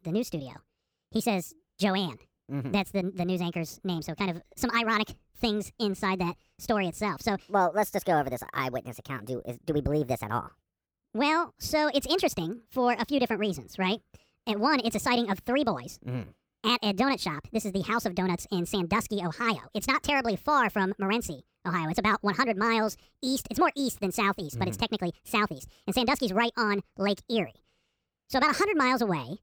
the news studio he says joanne mm-hmm. that's the the news anchors name so kind of some ironic things inside that story itself so well let's just go over this eyewitness account do is do we believe this at all well, so it's interesting for a few different reasons, right? At one, it's a sighting of three boys mm-hmm. at a donut shop. This is the House of Donuts in Sandusky, Ohio. It's not terribly far from Morenci, Ohio. It's about 100 miles east. It's more east than southeast, mm-hmm. but it's technically southeast. And Sandusky's right on Lake Erie. So about 100 miles away.